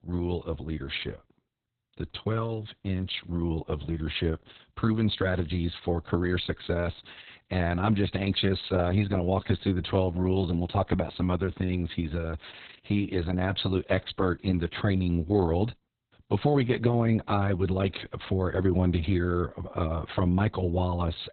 Rule of Leadership the 12-inch rule of leadership proven strategies for career success and i'm just anxious uh, he's going to walk us through the 12 rules and we'll talk about some other things he's a he is an absolute expert in the training world before we get going i would like for everyone to hear uh, from michael wallace